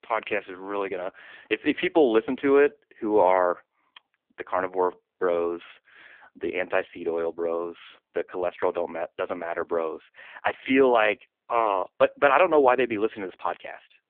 podcast is really gonna. If, if people listen to it, who are the carnivore bros, the anti seed oil bros, the cholesterol don't ma- doesn't matter bros. I feel like, uh, but but I don't know why they'd be listening to this podcast.